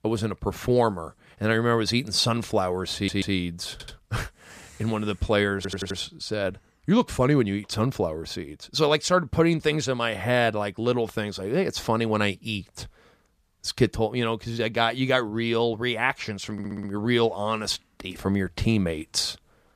I wasn't a performer. And I remember I was eating sunflower seeds, and one of the players said, "You look funny when you eat sunflower seeds." So, I, like, started putting things in my head, like little things, like, "Hey, it's funny when I eat." This kid told me, you know because I got you got real reactions from your real honesty from your teammates.